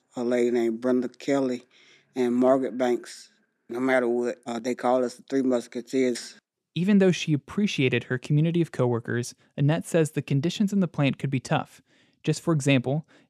a lady named Brenda Kelly and Margaret Banks. No matter what, uh, they call us the Three Musketeers. Even though she appreciated her community of coworkers, Annette says the conditions in the plant could be tough. Just for example,